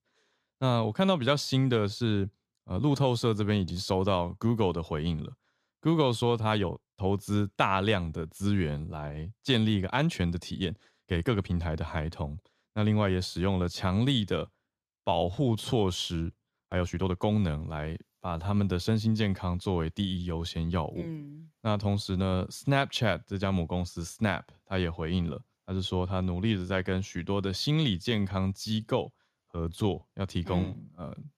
。那我看到比较新的是，呃，路透社这边已经收到 Google 的回应了。Google 说它有投资大量的资源来建立一个安全的体验给各个平台的孩童，那另外也使用了强力的保护措施。还有许多的功能来把他们的身心健康作为第一优先药物、嗯。那同时呢，Snapchat 这家母公司 Snap，他也回应了，他是说他努力的在跟许多的心理健康机构合作，要提供呃